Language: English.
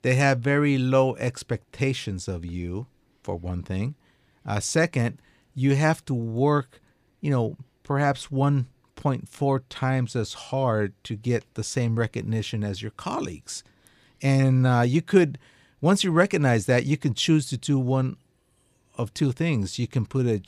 they have very low expectations of you. For one thing, uh, second, you have to work, you know, perhaps 1.4 times as hard to get the same recognition as your colleagues. And uh, you could, once you recognize that, you can choose to do one. Of two things, you can put a